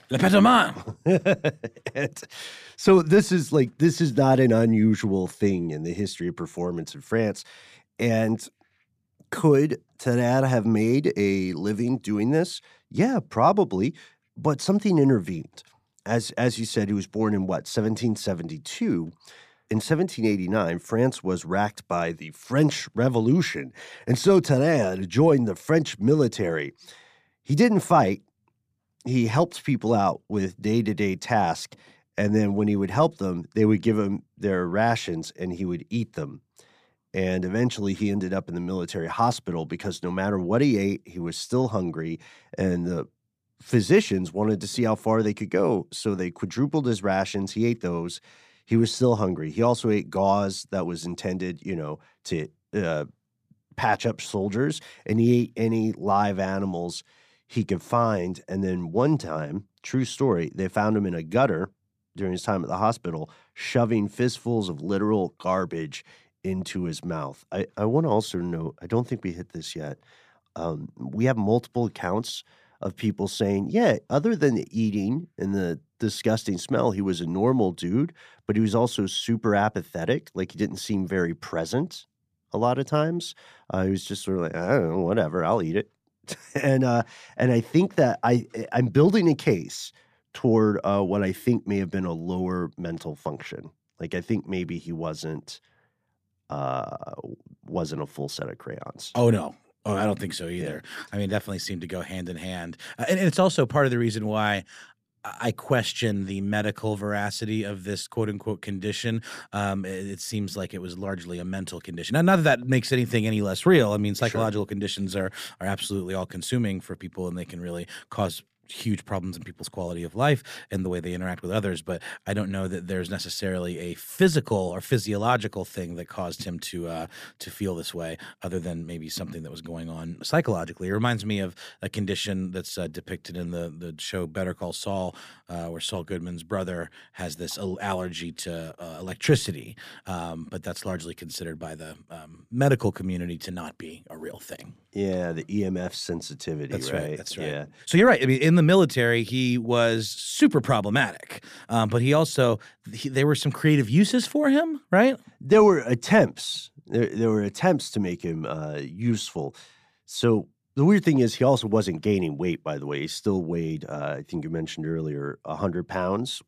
Le pet man. Man. So this is like this is not an unusual thing in the history of performance in France. And could teran have made a living doing this yeah probably but something intervened as, as you said he was born in what 1772 in 1789 france was racked by the french revolution and so teran joined the french military he didn't fight he helped people out with day-to-day tasks and then when he would help them they would give him their rations and he would eat them and eventually, he ended up in the military hospital because no matter what he ate, he was still hungry. And the physicians wanted to see how far they could go, so they quadrupled his rations. He ate those; he was still hungry. He also ate gauze that was intended, you know, to uh, patch up soldiers, and he ate any live animals he could find. And then one time, true story, they found him in a gutter during his time at the hospital, shoving fistfuls of literal garbage. Into his mouth. I, I want to also note. I don't think we hit this yet. Um, we have multiple accounts of people saying, yeah. Other than the eating and the disgusting smell, he was a normal dude. But he was also super apathetic. Like he didn't seem very present a lot of times. Uh, he was just sort of like, oh, whatever. I'll eat it. and uh, and I think that I I'm building a case toward uh, what I think may have been a lower mental function. Like I think maybe he wasn't. Uh, wasn't a full set of crayons oh no Oh, i don't think so either yeah. i mean definitely seemed to go hand in hand uh, and, and it's also part of the reason why i question the medical veracity of this quote unquote condition um, it, it seems like it was largely a mental condition now not that that makes anything any less real i mean psychological sure. conditions are, are absolutely all consuming for people and they can really cause huge problems in people's quality of life and the way they interact with others but I don't know that there's necessarily a physical or physiological thing that caused him to uh, to feel this way other than maybe something that was going on psychologically it reminds me of a condition that's uh, depicted in the, the show better call Saul uh, where Saul Goodman's brother has this allergy to uh, electricity um, but that's largely considered by the um, medical community to not be a real thing yeah the EMF sensitivity that's right, right. that's right. yeah so you're right I mean in the- the military, he was super problematic, um, but he also, he, there were some creative uses for him, right? There were attempts. There, there were attempts to make him uh, useful. So the weird thing is, he also wasn't gaining weight, by the way. He still weighed, uh, I think you mentioned earlier, 100 pounds